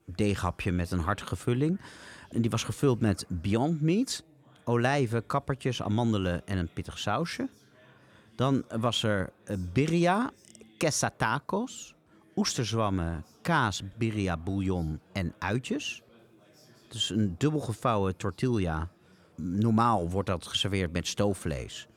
deeghapje met een harde gevulling. En die was gevuld met beyondmeat, olijven, kappertjes, amandelen en een pittig sausje. Dan was er birria, quesatacos, oesterswammen, kaas, birria, bouillon en uitjes. Het is dus een dubbel gevouwen tortilla. Normaal wordt dat geserveerd met stoofvlees.